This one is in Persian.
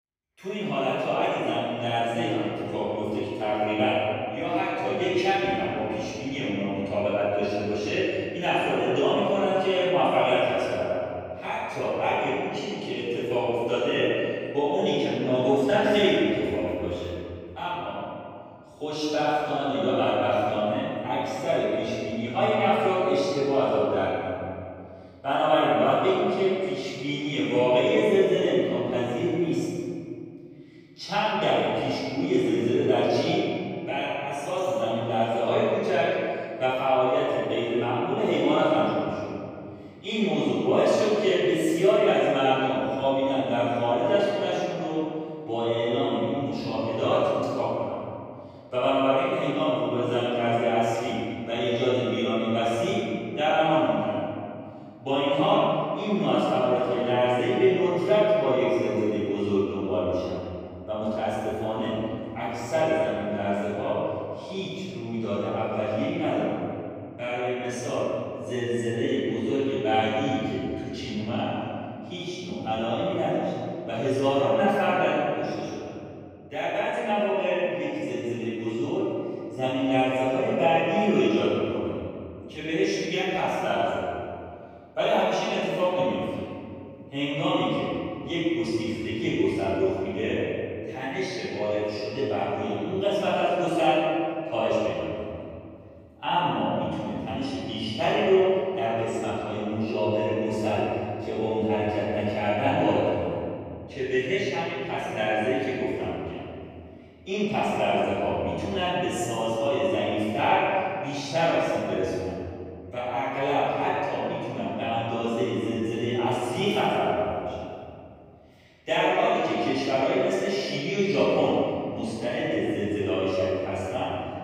تو این حالت اگه زمین ای هم اتفاق بیفته که تقریبا یا حتی یه کمی هم با پیش بینی اونا مطابقت داشته باشه این افراد ادعا میکنن که موفقیت کسب کردن حتی اگه اون چیزی که اتفاق افتاده با اونی که اونا گفتن خیلی متفاوت باشه اما خوشبختانه یا بدبختانه اکثر پیش های این افراد اشتباه از آب در میان بنابراین باید بگیم که پیش بینی واقعی زلزله امکان پذیر نیست چند دهه پیشگویی زلزله در چین بر اساس زمین لرزه های کوچک و فعالیت غیر معمول حیوانات انجام می شد. این موضوع باعث شد که بسیاری از مردم خوابیدن در خارج از خونشون رو با اعلام این مشاهدات انتخاب کنند و بنابراین هنگام وقوع زمین لرزه اصلی و ایجاد ویرانی وسیع در امان موندن با این حال این نوع از فعالیت های ای به ندرت با یک زلزله بزرگ دنبال میشن و متاسفانه اکثر زمین لرزه ها هیچ رویداد اولیه ای ندارن برای مثال زلزله بزرگ بعدی که تو چین اومد هیچ نوع علائمی نداشت و هزاران نفر در اون کشته شدن در بعضی مواقع یک زلزله بزرگ زمین لرزه های بعدی رو ایجاد میکنه که بهش میگن پس لرزه ولی همیشه این اتفاق نمیافته. هنگامی که یک گسیختگی گسل رخ میده تنش وارد شده بر روی اون قسمت از گسل کاهش پیدا میکنه اما میتونه تنش بیشتری رو در قسمت های مجاور گسل که با اون حرکت نکردن وارد کنه که بهش همین پس لرزه‌ای که گفتم میگن این پس لرزه‌ها ها میتونن به سازهای ضعیفتر بیشتر آسیب برسونن و اغلب حتی میتونن به اندازه زلزله اصلی خطرناک باشن در حالی که کشورهایی مثل شیلی و ژاپن مستعد زلزله های شدید هستند